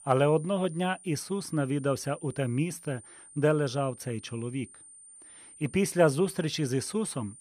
Але одного дня Ісус навідався у те місце, де лежав цей чоловік. І після зустрічі з Ісусом